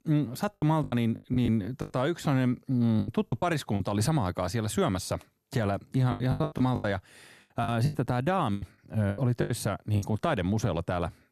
sattumalta, niin, niin tota, yksi on, m, tuttu pariskunta oli samaan aikaan siellä syömässä. Siellä ihan, ihan sattumalta ja siitä tämä Daami oli töissä niin kuin, taidemuseolla täällä,